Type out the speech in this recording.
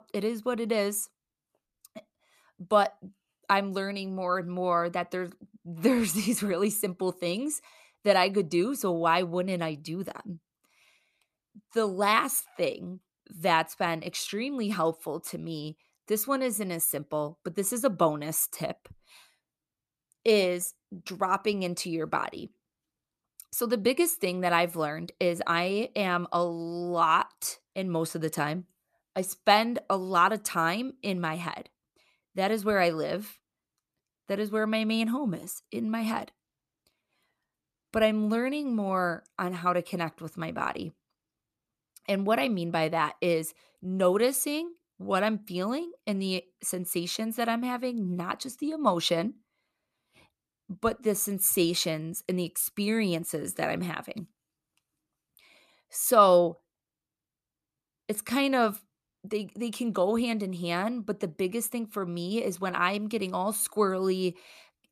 It is what it is. But I'm learning more and more that there's there's these really simple things that I could do. So why wouldn't I do them? The last thing that's been extremely helpful to me, this one isn't as simple, but this is a bonus tip, is dropping into your body. So, the biggest thing that I've learned is I am a lot, and most of the time, I spend a lot of time in my head. That is where I live. That is where my main home is in my head. But I'm learning more on how to connect with my body. And what I mean by that is noticing what I'm feeling and the sensations that I'm having, not just the emotion but the sensations and the experiences that I'm having. So it's kind of they, they can go hand in hand, but the biggest thing for me is when I'm getting all squirrely,